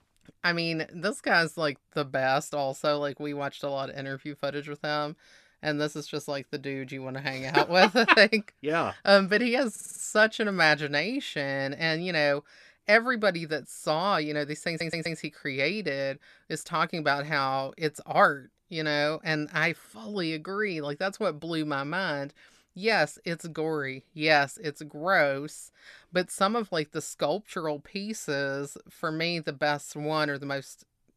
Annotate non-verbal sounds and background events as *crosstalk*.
i mean this guy's like the best also like we watched a lot of interview footage with him and this is just like the dude you want to hang out with, I think. *laughs* yeah. Um, but he has such an imagination. And, you know, everybody that saw, you know, these things he created is talking about how it's art, you know? And I fully agree. Like, that's what blew my mind. Yes, it's gory. Yes, it's gross. But some of like the sculptural pieces, for me, the best one or the most